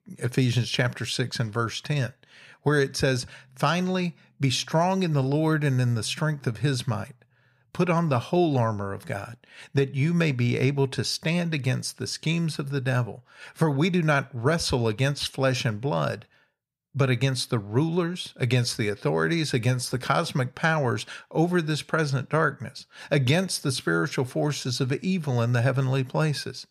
Ephesians chapter 6 and verse 10, where it says, Finally, be strong in the Lord and in the strength of his might. Put on the whole armor of God, that you may be able to stand against the schemes of the devil. For we do not wrestle against flesh and blood. But against the rulers, against the authorities, against the cosmic powers over this present darkness, against the spiritual forces of evil in the heavenly places.